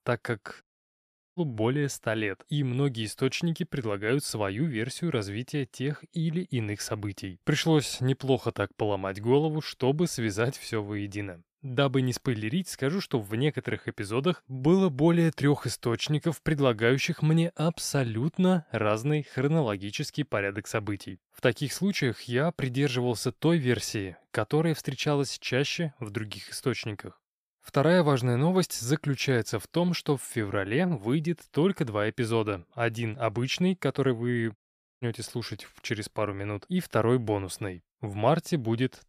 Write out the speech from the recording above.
так как делу более ста лет, и многие источники предлагают свою версию развития тех или иных событий. Пришлось неплохо так поломать голову, чтобы связать все воедино. Дабы не спойлерить, скажу, что в некоторых эпизодах было более трех источников, предлагающих мне абсолютно разный хронологический порядок событий. В таких случаях я придерживался той версии, которая встречалась чаще в других источниках. Вторая важная новость заключается в том, что в феврале выйдет только два эпизода. Один обычный, который вы начнете слушать через пару минут, и второй бонусный. В марте будет